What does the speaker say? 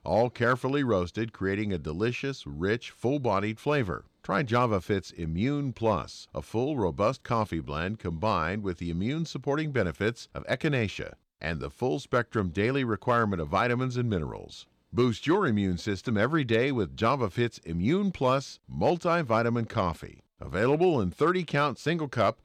All carefully roasted, creating a delicious, rich, full-bodied flavor. Try JavaFit's Immune Plus, a full, robust coffee blend combined with the immune-supporting benefits of echinacea and the full-spectrum daily requirement of vitamins and minerals. Boost your immune system every day with JavaFit's Immune Plus multivitamin coffee. Available in 30-count single cup